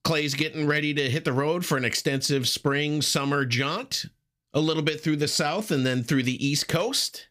Clay's getting ready to hit the road for an extensive spring summer jaunt, a little bit through the South and then through the East Coast.